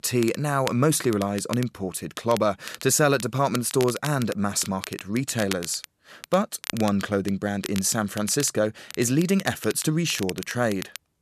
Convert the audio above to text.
tee now mostly relies on imported clobber to sell at department stores and mass market retailers. But one clothing brand in San Francisco is leading efforts to reshore the trade.